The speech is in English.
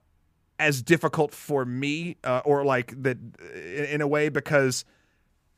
as difficult for me. Uh, or like. that In a way because.